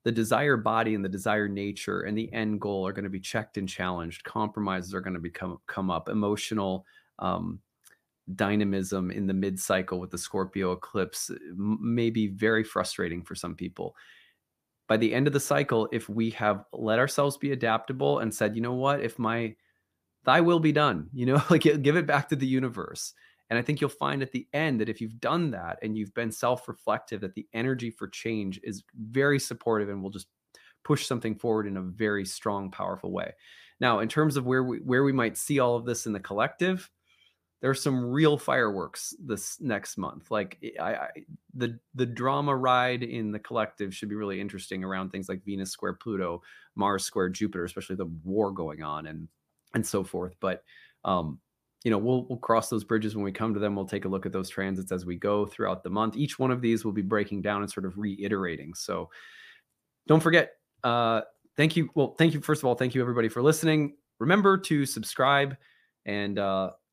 the desire body and the desire nature and the end goal are going to be checked and challenged. Compromises are going to become come up. Emotional um, dynamism in the mid cycle with the Scorpio eclipse may be very frustrating for some people. By the end of the cycle, if we have let ourselves be adaptable and said, "You know what? If my thy will be done," you know, like give it back to the universe and i think you'll find at the end that if you've done that and you've been self-reflective that the energy for change is very supportive and will just push something forward in a very strong powerful way. Now, in terms of where we where we might see all of this in the collective, there are some real fireworks this next month. Like i, I the the drama ride in the collective should be really interesting around things like venus square pluto, mars square jupiter, especially the war going on and and so forth, but um you know we'll we'll cross those bridges when we come to them we'll take a look at those transits as we go throughout the month each one of these will be breaking down and sort of reiterating so don't forget uh thank you well thank you first of all thank you everybody for listening remember to subscribe and uh